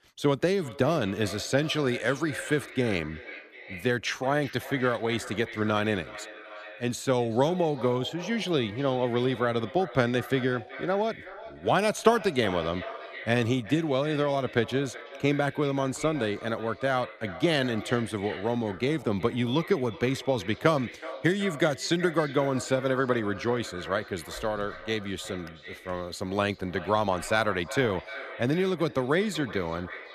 so what they have done is essentially every fifth game they're trying to figure out ways to get through nine innings and so romo goes who's usually you know a reliever out of the bullpen they figure you know what why not start the game with him and he did well there are a lot of pitches Came back with them on Sunday and it worked out again in terms of what Romo gave them. But you look at what baseball's become. Here you've got Syndergaard going seven. Everybody rejoices, right? Because the starter gave you some from uh, some length and DeGrom on Saturday too. And then you look at what the Rays are doing